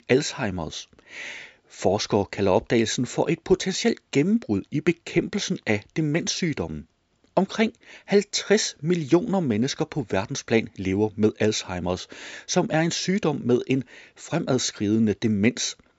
Alzheimers. Forskere kalder opdagelsen for et potentielt gennembrud i bekæmpelsen af demenssygdommen. Omkring 50 millioner mennesker på verdensplan lever med Alzheimers, som er en sygdom med en fremadskridende demens.